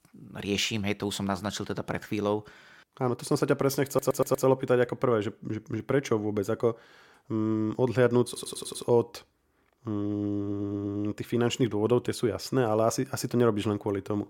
riešim. Hej, to už som naznačil teda pred chvíľou. Áno, to som sa ťa presne chcel opýtať ako prvé, že, že, že prečo vôbec? Ako um, odhľadnúť od um, tých finančných dôvodov, tie sú jasné, ale asi, asi to nerobíš len kvôli tomu.